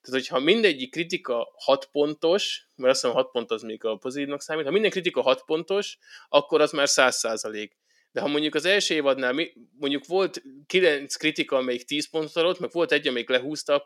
Tehát, hogyha mindegyik kritika hat pontos, mert azt mondom, hogy hat pont az még a pozitívnak számít, ha minden kritika hat pontos, akkor az már száz százalék. De ha mondjuk az első évadnál mi, mondjuk volt kilenc kritika, amelyik tíz ponttal ott, meg volt egy, amelyik lehúzta,